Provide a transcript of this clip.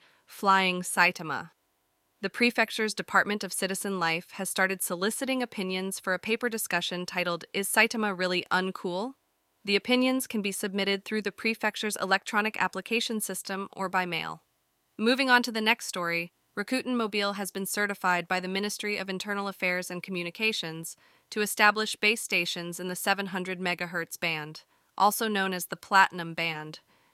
Flying Saitama. The prefecture's Department of Citizen Life has started soliciting opinions for a paper discussion titled Is Saitama Really Uncool? The opinions can be submitted through the prefecture's electronic application system or by mail. Moving on to the next story, Rakuten Mobile has been certified by the Ministry of Internal Affairs and Communications to establish base stations in the 700 MHz band, also known as the Platinum Band.